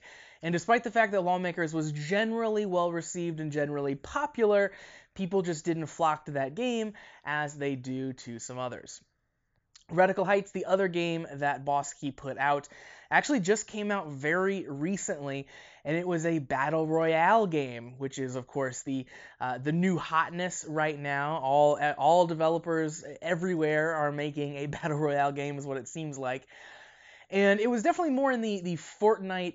and despite the fact that lawmakers was generally well received and generally popular people just didn't flock to that game as they do to some others Radical Heights, the other game that Bosskey put out, actually just came out very recently, and it was a battle royale game, which is of course the uh, the new hotness right now. All all developers everywhere are making a battle royale game, is what it seems like, and it was definitely more in the the